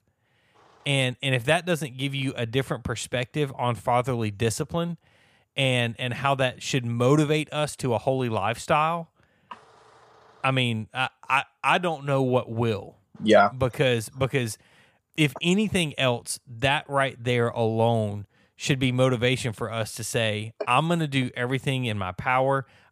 And, and if that doesn't give you a different perspective on fatherly discipline and, and how that should motivate us to a holy lifestyle, I mean, I, I, I don't know what will. Yeah. Because because if anything else, that right there alone should be motivation for us to say, I'm going to do everything in my power.